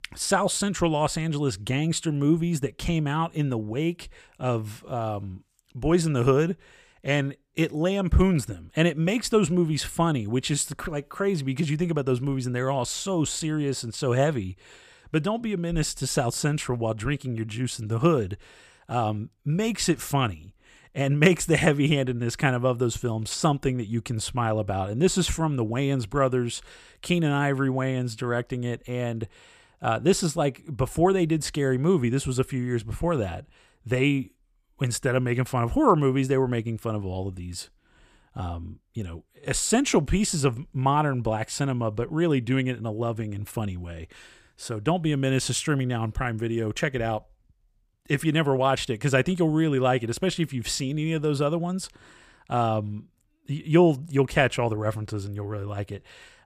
South Central Los Angeles gangster movies that came out in the wake of. Um, Boys in the Hood, and it lampoons them, and it makes those movies funny, which is like crazy because you think about those movies and they're all so serious and so heavy. But don't be a menace to South Central while drinking your juice in the hood. Um, makes it funny and makes the heavy handedness kind of of those films something that you can smile about. And this is from the Wayans brothers, Keenan Ivory Wayans directing it, and uh, this is like before they did Scary Movie. This was a few years before that. They Instead of making fun of horror movies, they were making fun of all of these, um, you know, essential pieces of modern black cinema. But really, doing it in a loving and funny way. So don't be a menace to streaming now on Prime Video. Check it out if you never watched it because I think you'll really like it, especially if you've seen any of those other ones. Um, you'll you'll catch all the references and you'll really like it.